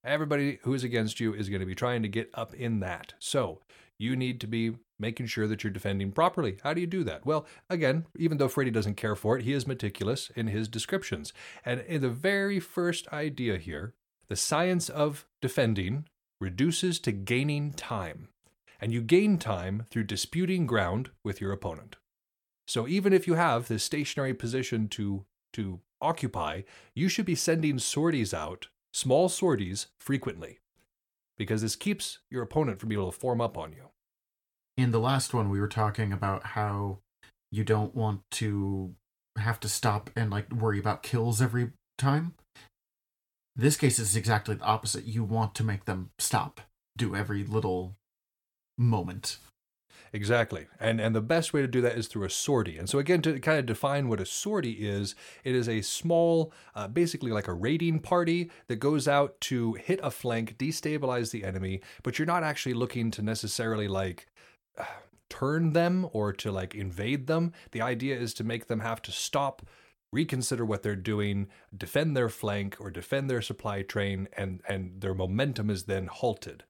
everybody who is against you is going to be trying to get up in that so you need to be making sure that you're defending properly how do you do that well again even though freddy doesn't care for it he is meticulous in his descriptions and in the very first idea here the science of defending reduces to gaining time and you gain time through disputing ground with your opponent so even if you have this stationary position to, to occupy you should be sending sorties out small sorties frequently because this keeps your opponent from being able to form up on you in the last one we were talking about how you don't want to have to stop and like worry about kills every time in this case is exactly the opposite you want to make them stop do every little moment Exactly. And and the best way to do that is through a sortie. And so again to kind of define what a sortie is, it is a small uh, basically like a raiding party that goes out to hit a flank, destabilize the enemy, but you're not actually looking to necessarily like uh, turn them or to like invade them. The idea is to make them have to stop, reconsider what they're doing, defend their flank or defend their supply train and and their momentum is then halted.